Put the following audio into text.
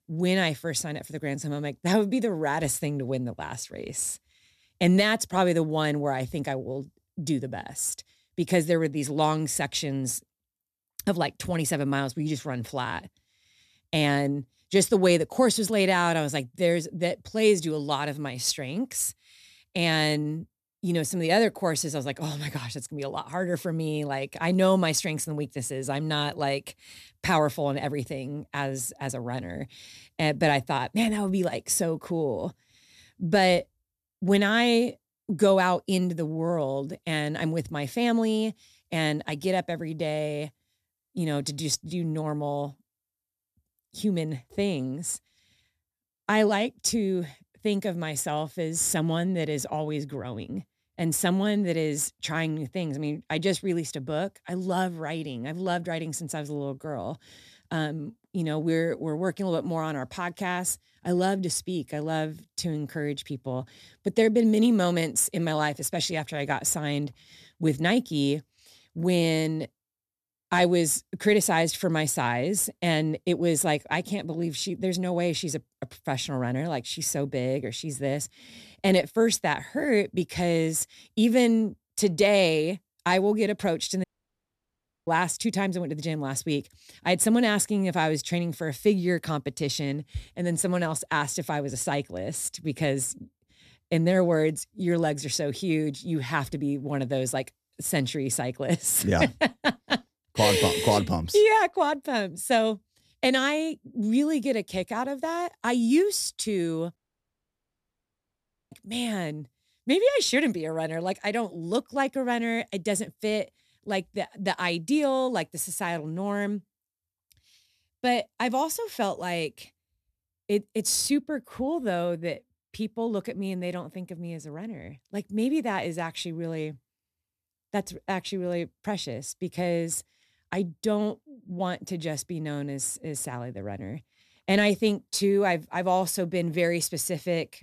when i first signed up for the grand slam i'm like that would be the raddest thing to win the last race and that's probably the one where i think i will do the best because there were these long sections of like 27 miles where you just run flat and just the way the course was laid out i was like there's that plays do a lot of my strengths and you know some of the other courses i was like oh my gosh that's gonna be a lot harder for me like i know my strengths and weaknesses i'm not like powerful and everything as as a runner and, but i thought man that would be like so cool but when i go out into the world and i'm with my family and i get up every day you know, to just do normal human things. I like to think of myself as someone that is always growing and someone that is trying new things. I mean, I just released a book. I love writing. I've loved writing since I was a little girl. Um, you know, we're we're working a little bit more on our podcast. I love to speak. I love to encourage people. But there have been many moments in my life, especially after I got signed with Nike, when. I was criticized for my size and it was like, I can't believe she, there's no way she's a, a professional runner. Like she's so big or she's this. And at first that hurt because even today I will get approached in the last two times I went to the gym last week, I had someone asking if I was training for a figure competition. And then someone else asked if I was a cyclist because in their words, your legs are so huge. You have to be one of those like century cyclists. Yeah. Quad, pump, quad pumps. Yeah, quad pumps. So, and I really get a kick out of that. I used to like, man, maybe I shouldn't be a runner. Like, I don't look like a runner. It doesn't fit like the, the ideal, like the societal norm. But I've also felt like it, it's super cool though that people look at me and they don't think of me as a runner. Like, maybe that is actually really, that's actually really precious because i don't want to just be known as, as sally the runner and i think too I've, I've also been very specific